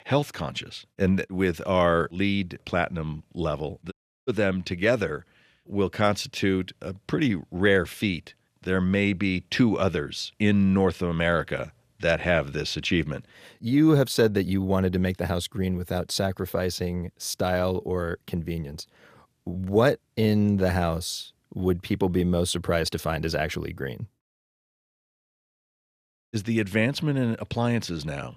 health conscious and with our lead platinum level the of them together will constitute a pretty rare feat there may be two others in north america that have this achievement you have said that you wanted to make the house green without sacrificing style or convenience what in the house would people be most surprised to find is actually green? is the advancement in appliances now.